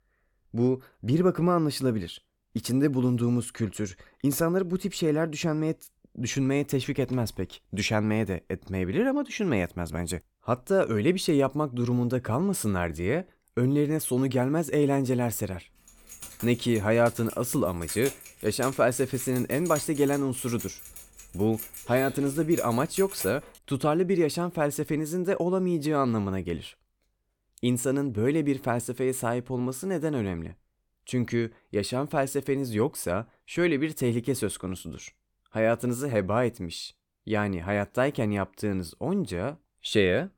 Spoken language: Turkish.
Bu bir bakıma anlaşılabilir. İçinde bulunduğumuz kültür insanları bu tip şeyler düşenmeye t- düşünmeye teşvik etmez pek. Düşenmeye de etmeyebilir ama düşünmeye yetmez bence. Hatta öyle bir şey yapmak durumunda kalmasınlar diye önlerine sonu gelmez eğlenceler serer. Ne ki hayatın asıl amacı yaşam felsefesinin en başta gelen unsurudur. Bu hayatınızda bir amaç yoksa tutarlı bir yaşam felsefenizin de olamayacağı anlamına gelir. İnsanın böyle bir felsefeye sahip olması neden önemli? Çünkü yaşam felsefeniz yoksa şöyle bir tehlike söz konusudur. Hayatınızı heba etmiş. Yani hayattayken yaptığınız onca Şeye,